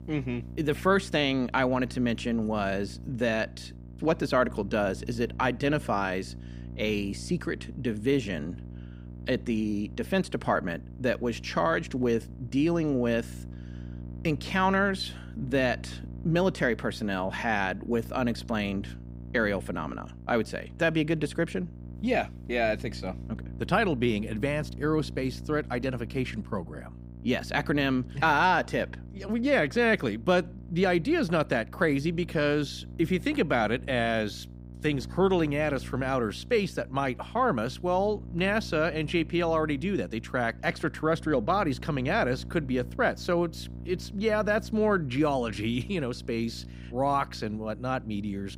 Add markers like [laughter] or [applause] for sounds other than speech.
Mm-hmm. The first thing I wanted to mention was that what this article does is it identifies. A secret division at the Defense Department that was charged with dealing with encounters that military personnel had with unexplained aerial phenomena, I would say. That'd be a good description? Yeah. Yeah, I think so. Okay. The title being Advanced Aerospace Threat Identification Program. Yes, acronym, ah, [laughs] uh, tip. Yeah, well, yeah, exactly. But the idea is not that crazy because if you think about it as, Things hurtling at us from outer space that might harm us. Well, NASA and JPL already do that. They track extraterrestrial bodies coming at us. Could be a threat. So it's it's yeah, that's more geology, you know, space rocks and whatnot, meteors